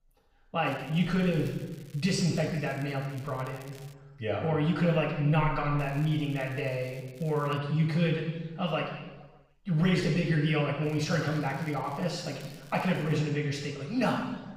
like you could have Disinfected that mail that you brought in, yeah. Or you could have like not gone to that meeting that day, or like you could have like raised a bigger deal. Like when we started coming back to the office, like I could have risen a bigger stake. Like no,